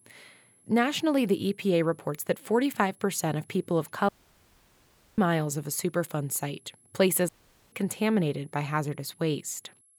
Nationally, the EPA reports that 45% of people of color miles of a Superfund site, places contaminated by hazardous waste.